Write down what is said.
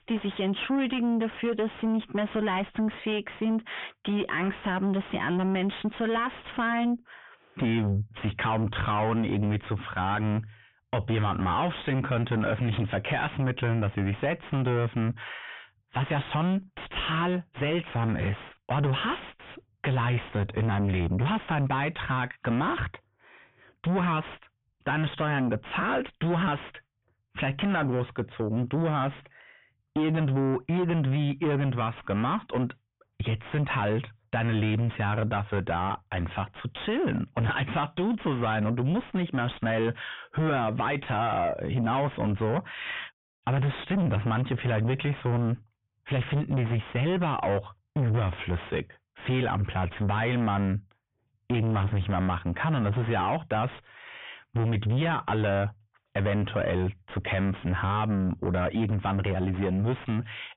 die sich entschuldigen dafür, dass sie nicht mehr so leistungsfähig sind, die Angst haben, dass sie anderen Menschen zur Last fallen. Die sich kaum trauen, irgendwie zu fragen, ob jemand mal aufstehen könnte in öffentlichen Verkehrsmitteln, dass sie sich setzen dürfen. Was ja schon total seltsam ist. Oh, du hast Geleistet in deinem Leben. Du hast deinen Beitrag gemacht, du hast deine Steuern gezahlt, du hast vielleicht Kinder großgezogen, du hast irgendwo, irgendwie, irgendwas gemacht und jetzt sind halt deine Lebensjahre dafür da, einfach zu chillen und einfach du zu sein und du musst nicht mehr schnell höher, weiter hinaus und so. Aber das stimmt, dass manche vielleicht wirklich so ein, vielleicht finden die sich selber auch überflüssig. Fehl am Platz, weil man irgendwas nicht mehr machen kann. Und das ist ja auch das, womit wir alle eventuell zu kämpfen haben oder irgendwann realisieren müssen.